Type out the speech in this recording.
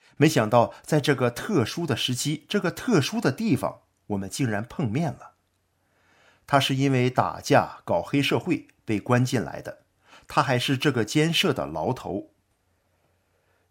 没想到在这个特殊的时期，这个特殊的地方，我们竟然碰面了。他是因为打架搞黑社会被关进来的，他还是这个监舍的牢头